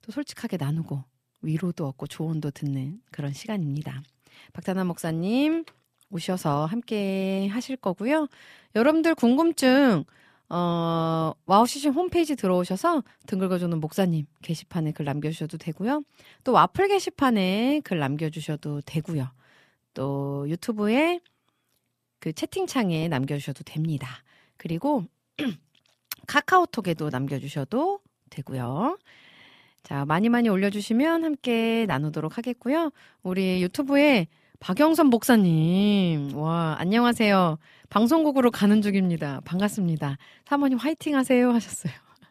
솔직하게 나누고 위로도 얻고 조언도 듣는 그런 시간입니다. 박다나 목사님 오셔서 함께 하실 거고요. 여러분들 궁금증 어, 와우시신 홈페이지 들어오셔서 등글거 주는 목사님 게시판에 글 남겨 주셔도 되고요. 또 와플 게시판에 글 남겨 주셔도 되고요. 또 유튜브에 그 채팅창에 남겨 주셔도 됩니다. 그리고 카카오톡에도 남겨 주셔도 되고요. 자, 많이 많이 올려 주시면 함께 나누도록 하겠고요. 우리 유튜브에 박영선 목사님, 와, 안녕하세요. 방송국으로 가는 중입니다. 반갑습니다. 사모님 화이팅 하세요. 하셨어요.